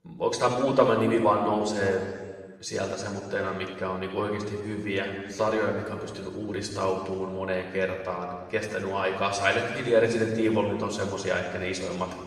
oikeastaan muutama nimi vaan nousee sieltä semmoitteena, mikä on niin oikeasti hyviä sarjoja, mikä on pystynyt uudistautumaan moneen kertaan, kestänyt aikaa. Silent Hill ja Resident Evil nyt on semmosia ehkä ne isoimmat.